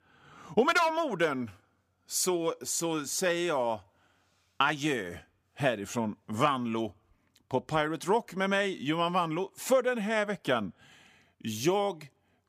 Och med de orden så, så säger jag adjö härifrån Vanlo på Pirate Rock med mig, Johan Vanlo, för den här veckan. Jag